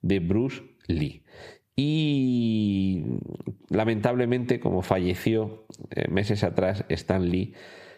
de Bruce Lee. Y lamentablemente, como falleció meses atrás Stan Lee,